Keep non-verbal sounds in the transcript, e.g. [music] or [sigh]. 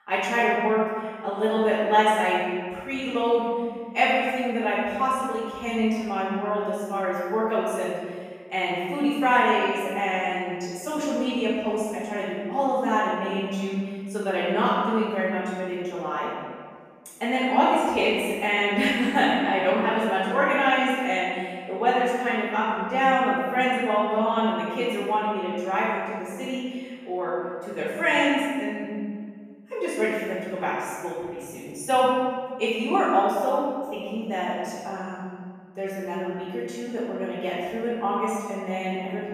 I try to work a little bit less. I preload everything that I possibly can into my world as far as workouts and and foodie fridays and social media posts i try to do all of that in may and june so that i'm not doing very much of it in july and then august hits and [laughs] i don't have as much organized and the weather's kind of up and down and the friends have all gone and the kids are wanting me to drive them to the city or to their friends and i'm just ready for them to go back to school pretty soon so if you are also thinking that uh, there's another week or two that we're going to get through in August, and then